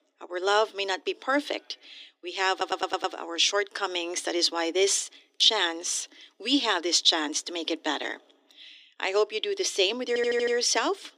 our love may not be perfect we have our shortcomings that is why this chance we have this chance to make it better i hope you do the same with yourself